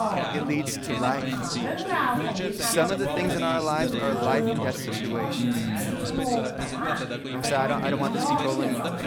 it leads to life some of the things in our lives are life and death situations and we say i don't, I don't want this controlling